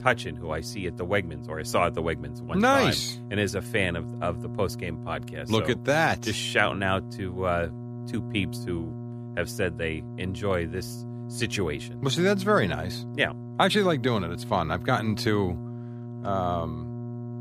who I see at the Wegmans or I saw at the Wegmans one nice. time and is a fan of of the post game podcast. Look so at that! Just shouting out to uh, two peeps who have said they enjoy this situation. Well, see, that's very nice. Yeah i actually like doing it it's fun i've gotten to um,